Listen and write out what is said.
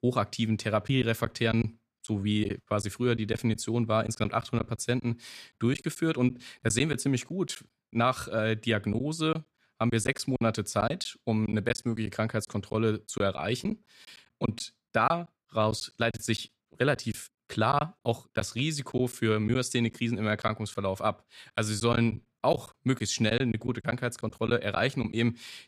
hochaktiven Therapierefraktären, so wie quasi früher die Definition war, insgesamt 800 Patienten durchgeführt. Und da sehen wir ziemlich gut. Nach Diagnose haben wir sechs Monate Zeit, um eine bestmögliche Krankheitskontrolle zu erreichen. Und daraus leitet sich relativ klar auch das Risiko für Myasthenie-Krisen im Erkrankungsverlauf ab. Also sie sollen auch möglichst schnell eine gute Krankheitskontrolle erreichen, um eben